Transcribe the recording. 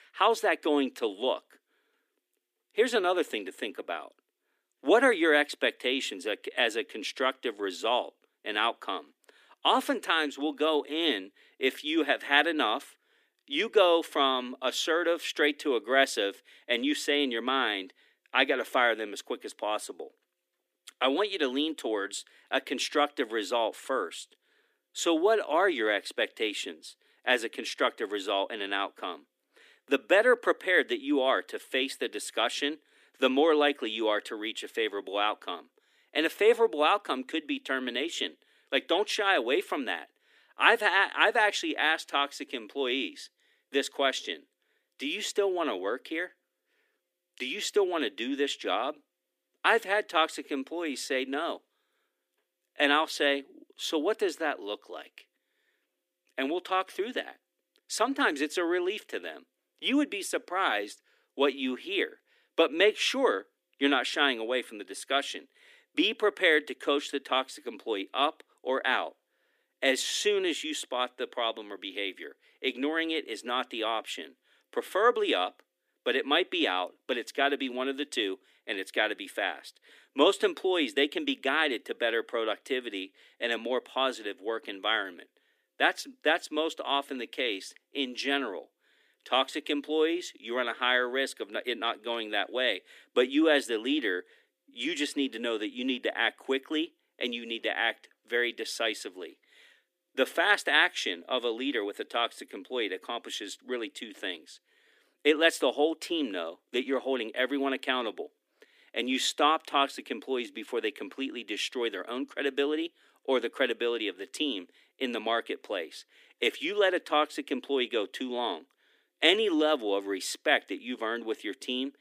How's that going to look? Here's another thing to think about What are your expectations as a constructive result and outcome? Oftentimes, we'll go in if you have had enough. You go from assertive straight to aggressive, and you say in your mind, I gotta fire them as quick as possible. I want you to lean towards a constructive result first. So, what are your expectations as a constructive result and an outcome? The better prepared that you are to face the discussion, the more likely you are to reach a favorable outcome. And a favorable outcome could be termination. Like don't shy away from that. I've ha- I've actually asked toxic employees this question. Do you still want to work here? Do you still want to do this job? I've had toxic employees say no. And I'll say, "So what does that look like?" And we'll talk through that. Sometimes it's a relief to them. You would be surprised what you hear. But make sure you're not shying away from the discussion. Be prepared to coach the toxic employee up or out as soon as you spot the problem or behavior ignoring it is not the option preferably up but it might be out but it's got to be one of the two and it's got to be fast most employees they can be guided to better productivity and a more positive work environment that's that's most often the case in general toxic employees you run a higher risk of not, it not going that way but you as the leader you just need to know that you need to act quickly and you need to act very decisively. The fast action of a leader with a toxic employee accomplishes really two things. It lets the whole team know that you're holding everyone accountable and you stop toxic employees before they completely destroy their own credibility or the credibility of the team in the marketplace. If you let a toxic employee go too long, any level of respect that you've earned with your team,